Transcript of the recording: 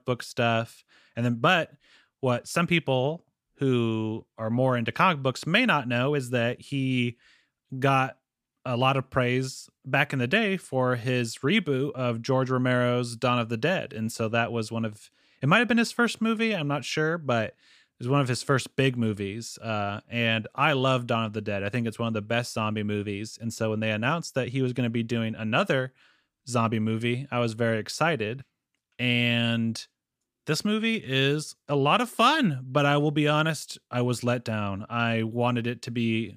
book stuff. And then but what some people who are more into comic books may not know is that he got a lot of praise back in the day for his reboot of George Romero's Dawn of the Dead. And so that was one of it might have been his first movie, I'm not sure, but it was one of his first big movies. Uh, and I love Dawn of the Dead. I think it's one of the best zombie movies. And so when they announced that he was going to be doing another zombie movie, I was very excited. And this movie is a lot of fun, but I will be honest, I was let down. I wanted it to be